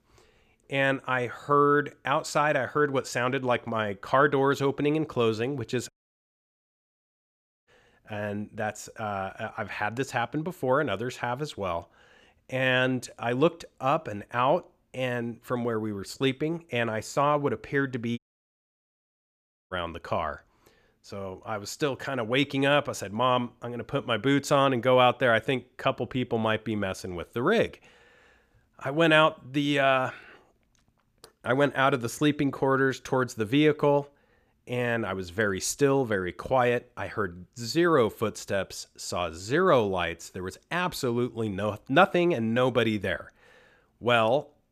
and i heard outside i heard what sounded like my car doors opening and closing which is and that's uh, i've had this happen before and others have as well and i looked up and out and from where we were sleeping and i saw what appeared to be around the car so I was still kind of waking up. I said, "Mom, I'm gonna put my boots on and go out there. I think a couple people might be messing with the rig." I went out the uh, I went out of the sleeping quarters towards the vehicle, and I was very still, very quiet. I heard zero footsteps, saw zero lights. There was absolutely no nothing and nobody there. Well,